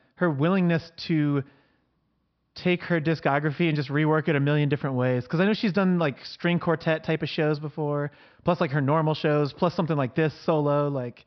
her willingness to take her discography and just rework it a million different ways because i know she's done like string quartet type of shows before plus like her normal shows plus something like this solo like